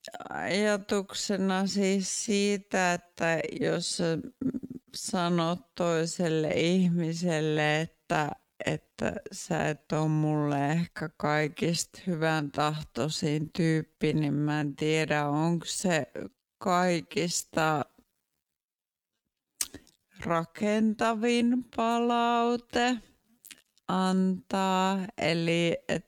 ajatuksena siis siitä, että jos sä sanot toiselle ihmiselle, että, että sä et ole mulle ehkä kaikista hyvän tahtoisin tyyppi, niin mä en tiedä, onko se kaikista rakentavin palaute antaa, Eli